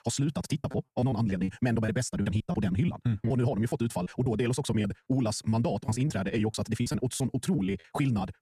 har slutat titta på av någon anledning, men de är det bästa du kan hitta på den hyllan. Mm, mm. Och nu har de ju fått utfall och då delas också med Olas mandat och hans inträde är ju också att det finns en sån otrolig skillnad